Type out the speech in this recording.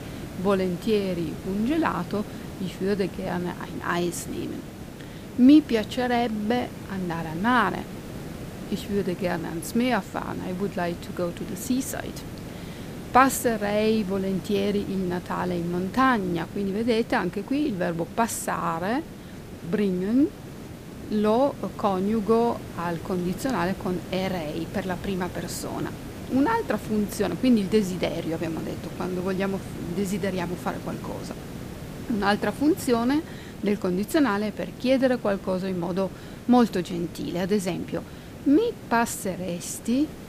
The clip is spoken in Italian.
volentieri un gelato ich würde gerne ein eis nehmen mi piacerebbe andare al mare ich würde gerne ans meer fahren i would like to go to the seaside Passerei volentieri il Natale in montagna, quindi vedete, anche qui il verbo passare bringen lo coniugo al condizionale con erei per la prima persona. Un'altra funzione, quindi il desiderio, abbiamo detto, quando vogliamo desideriamo fare qualcosa. Un'altra funzione del condizionale è per chiedere qualcosa in modo molto gentile, ad esempio, mi passeresti